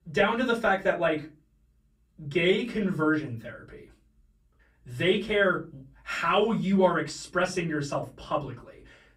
down to the fact that like gay conversion therapy they care how you are expressing yourself publicly